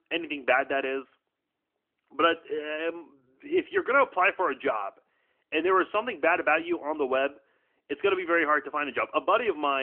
anything bad that is. But um, if you're going to apply for a job, and there was something bad about you on the web. It's going to be very hard to find a job. A buddy of